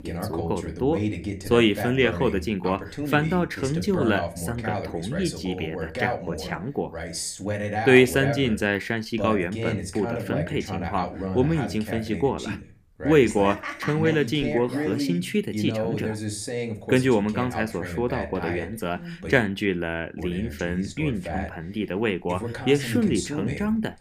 也足够的多，所以分裂后的晋国反倒成就了三个同一级别的战国强国。对于三晋在山西高原本部的分配情况，我们已经分析过了。魏国成为了晋国核心区的继承者，根据我们刚才所说到过的原则，占据了临汾运城盆地的魏国，也顺理成章地